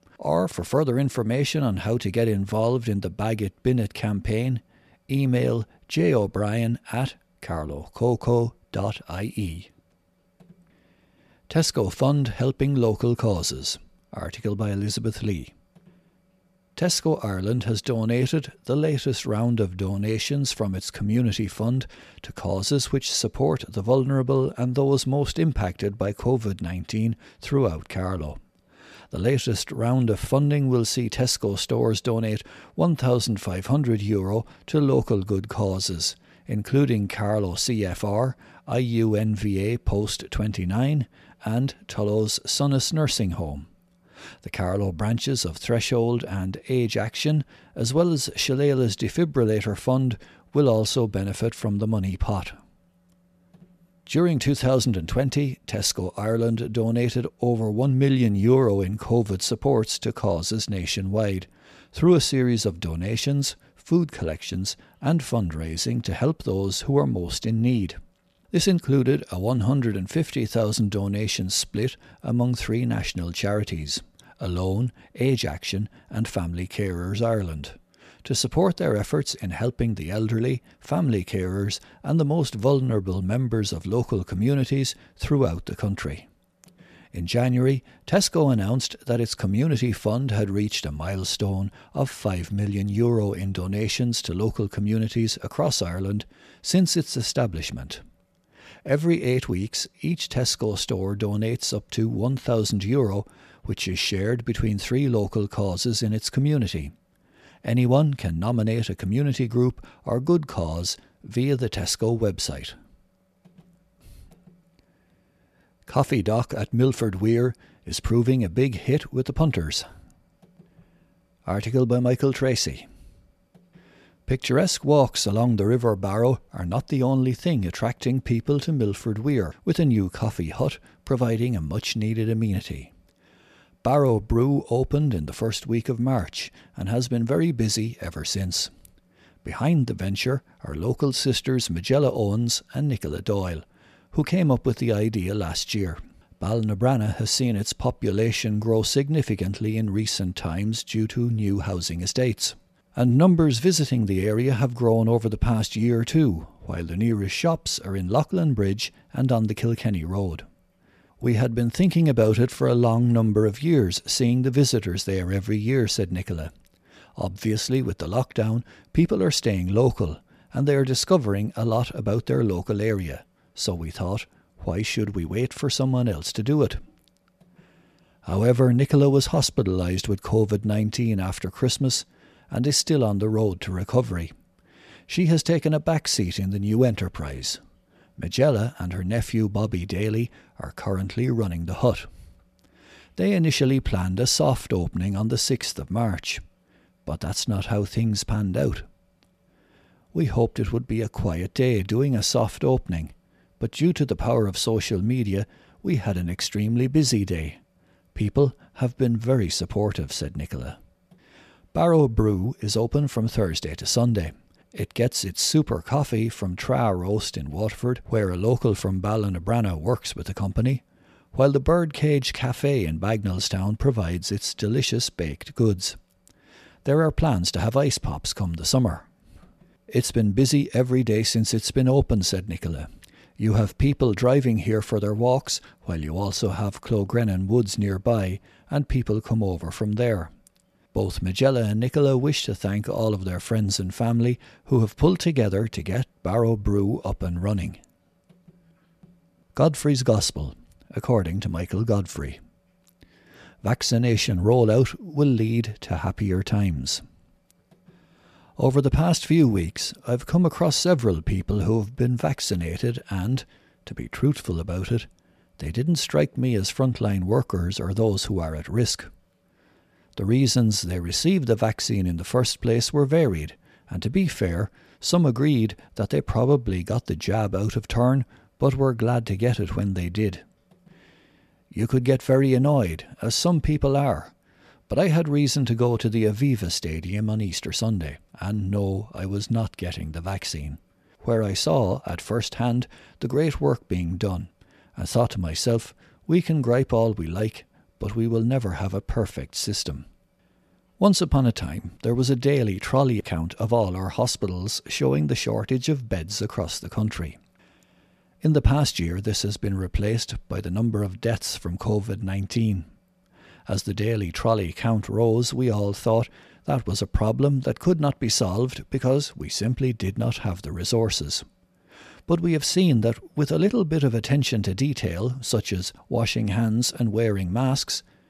Or for further information on how to get involved in the Baggett Binett campaign, email O'Brien at carlococo.ie. Tesco Fund Helping Local Causes. Article by Elizabeth Lee tesco ireland has donated the latest round of donations from its community fund to causes which support the vulnerable and those most impacted by covid-19 throughout carlow. the latest round of funding will see tesco stores donate €1,500 to local good causes, including carlow cfr, iunva post 29 and tullow's sunnis nursing home. The Carlow branches of Threshold and Age Action, as well as Shalala's Defibrillator Fund, will also benefit from the money pot. During 2020, Tesco Ireland donated over 1 million euro in COVID supports to causes nationwide through a series of donations, food collections, and fundraising to help those who are most in need. This included a 150,000 donation split among three national charities. Alone, Age Action, and Family Carers Ireland, to support their efforts in helping the elderly, family carers, and the most vulnerable members of local communities throughout the country. In January, Tesco announced that its community fund had reached a milestone of €5 million euro in donations to local communities across Ireland since its establishment. Every eight weeks, each Tesco store donates up to €1,000. Which is shared between three local causes in its community. Anyone can nominate a community group or good cause via the Tesco website. Coffee Dock at Milford Weir is proving a big hit with the punters. Article by Michael Tracy. Picturesque walks along the River Barrow are not the only thing attracting people to Milford Weir, with a new coffee hut providing a much needed amenity. Barrow Brew opened in the first week of March and has been very busy ever since. Behind the venture are local sisters Magella Owens and Nicola Doyle, who came up with the idea last year. Balnebranna has seen its population grow significantly in recent times due to new housing estates. And numbers visiting the area have grown over the past year too, while the nearest shops are in Lachlan Bridge and on the Kilkenny Road we had been thinking about it for a long number of years seeing the visitors there every year said nicola obviously with the lockdown people are staying local and they are discovering a lot about their local area so we thought why should we wait for someone else to do it however nicola was hospitalized with covid-19 after christmas and is still on the road to recovery she has taken a back seat in the new enterprise Magella and her nephew Bobby Daly are currently running the hut. They initially planned a soft opening on the 6th of March, but that's not how things panned out. We hoped it would be a quiet day doing a soft opening, but due to the power of social media, we had an extremely busy day. People have been very supportive, said Nicola. Barrow Brew is open from Thursday to Sunday. It gets its super coffee from Tra Roast in Waterford, where a local from Ballinabranna works with the company, while the Birdcage Café in Bagnallstown provides its delicious baked goods. There are plans to have ice pops come the summer. It's been busy every day since it's been open, said Nicola. You have people driving here for their walks, while you also have Clogrenan Woods nearby and people come over from there. Both Magella and Nicola wish to thank all of their friends and family who have pulled together to get Barrow Brew up and running. Godfrey's Gospel, according to Michael Godfrey. Vaccination rollout will lead to happier times. Over the past few weeks, I've come across several people who have been vaccinated, and, to be truthful about it, they didn't strike me as frontline workers or those who are at risk. The reasons they received the vaccine in the first place were varied, and to be fair, some agreed that they probably got the jab out of turn, but were glad to get it when they did. You could get very annoyed, as some people are, but I had reason to go to the Aviva Stadium on Easter Sunday, and no, I was not getting the vaccine, where I saw, at first hand, the great work being done, and thought to myself, we can gripe all we like. But we will never have a perfect system. Once upon a time there was a daily trolley count of all our hospitals showing the shortage of beds across the country. In the past year this has been replaced by the number of deaths from COVID-19. As the daily trolley count rose, we all thought that was a problem that could not be solved because we simply did not have the resources. But we have seen that with a little bit of attention to detail, such as washing hands and wearing masks,